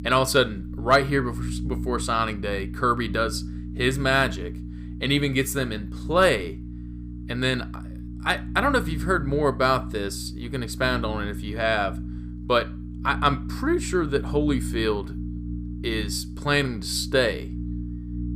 and all of a sudden, right here before, before signing day, Kirby does his magic. And even gets them in play, and then I I don't know if you've heard more about this. You can expand on it if you have, but I, I'm pretty sure that Holyfield is planning to stay,